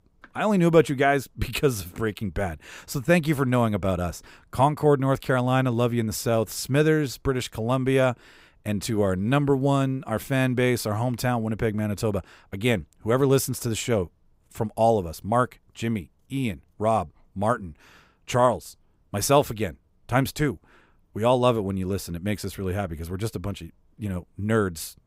I only knew about you guys because of Breaking Bad. So thank you for knowing about us. Concord, North Carolina, love you in the south. Smithers, British Columbia, and to our number one, our fan base, our hometown, Winnipeg, Manitoba. Again, whoever listens to the show, from all of us. Mark, Jimmy, Ian, Rob. Martin, Charles, myself again, times two. We all love it when you listen. It makes us really happy because we're just a bunch of, you know, nerds